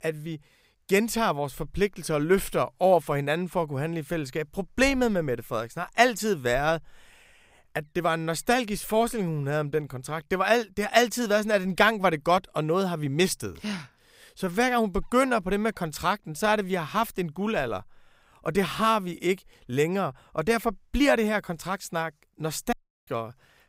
at vi gentager vores forpligtelser og løfter over for hinanden for at kunne handle i fællesskab. Problemet med Mette Frederiksen har altid været, at det var en nostalgisk forestilling, hun havde om den kontrakt. Det, var al- det har altid været sådan, at en gang var det godt, og noget har vi mistet. Ja. Så hver gang hun begynder på det med kontrakten, så er det, at vi har haft en guldalder. Og det har vi ikke længere. Og derfor bliver det her kontraktsnak nostalgisk og